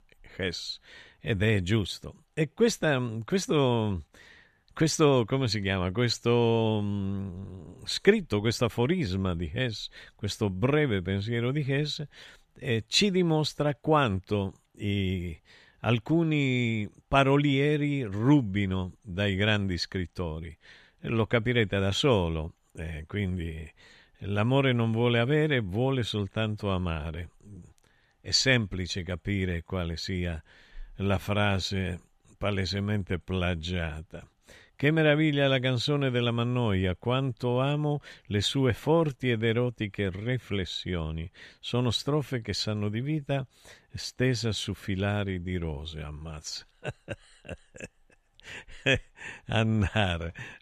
Hess, ed è giusto. E questa, questo, questo come si chiama, questo um, scritto, questo aforisma di Hess, questo breve pensiero di Hess, eh, ci dimostra quanto i, alcuni parolieri rubino dai grandi scrittori. Lo capirete da solo, eh, quindi l'amore non vuole avere, vuole soltanto amare. È semplice capire quale sia la frase palesemente plagiata. Che meraviglia la canzone della Mannoia, quanto amo le sue forti ed erotiche riflessioni. Sono strofe che sanno di vita stesa su filari di rose, ammazza. andare